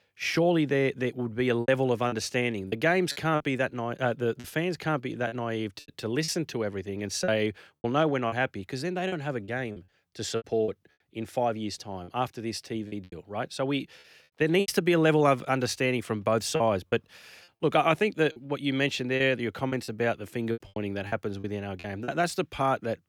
Surely there there would be a level of understanding. The games can't be that na- uh, the, the fans can't be that naive to to listen to everything and say, well, no, we're not happy because then they don't have a game to support in five years time after this TV deal, right? So we there needs to be a level of understanding from both sides. But look, I, I think that what you mentioned there, your comments about the finger pointing that happens within our game that, that's the part that